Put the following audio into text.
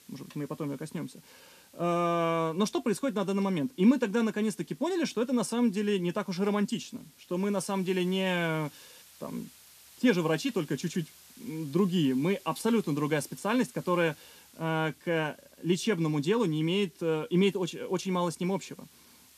Может быть, мы и потом ее коснемся. Но что происходит на данный момент? И мы тогда наконец-таки поняли, что это на самом деле не так уж и романтично. Что мы на самом деле не там, те же врачи, только чуть-чуть другие. Мы абсолютно другая специальность, которая к лечебному делу не имеет. Имеет очень, очень мало с ним общего.